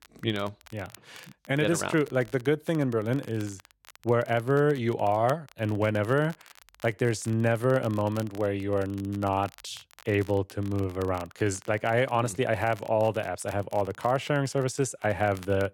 you know, yeah. And get it is around. true. Like the good thing in Berlin is wherever you are and whenever, like, there's never a moment where you are not able to move around. Because, like, I honestly, mm-hmm. I have all the apps. I have all the car sharing services. I have the